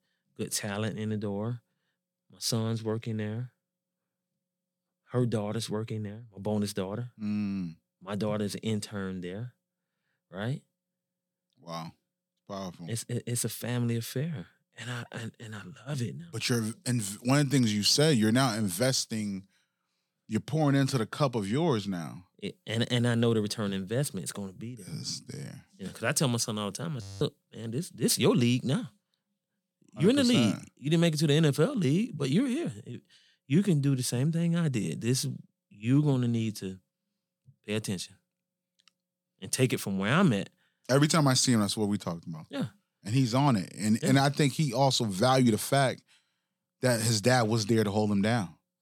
good talent in the door my son's working there her daughter's working there my bonus daughter mm. My daughter's an intern there, right? Wow, powerful! It's it's a family affair, and I, I and I love it. now. But you're and one of the things you said you're now investing, you're pouring into the cup of yours now. It, and and I know the return investment is going to be there, It's man. there? Because you know, I tell my son all the time, I look, man, this this is your league now. You're 100%. in the league. You didn't make it to the NFL league, but you're here. You can do the same thing I did. This you're gonna need to. Pay attention and take it from where I'm at. Every time I see him, that's what we talked about. Yeah, and he's on it, and, yeah. and I think he also valued the fact that his dad was there to hold him down